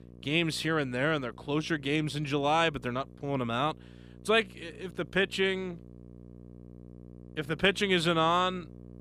games here and there, and they're closer games in July, but they're not pulling them out. It's like if the pitching. If the pitching isn't on,